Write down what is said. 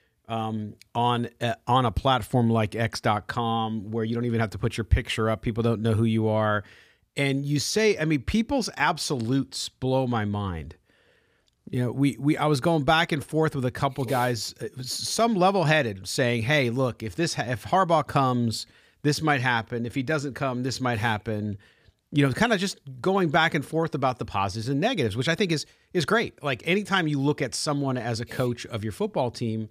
um, on a, on a platform like x.com where you don't even have to put your picture up; people don't know who you are. And you say, I mean, people's absolutes blow my mind. You know, we, we, I was going back and forth with a couple guys, some level headed, saying, Hey, look, if this, ha- if Harbaugh comes, this might happen. If he doesn't come, this might happen. You know, kind of just going back and forth about the positives and negatives, which I think is, is great. Like anytime you look at someone as a coach of your football team,